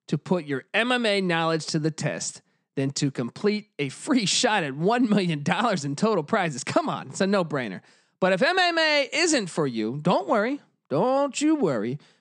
to put your MMA knowledge to the test than to complete a free shot at $1 million in total prizes. Come on, it's a no brainer. But if MMA isn't for you, don't worry. Don't you worry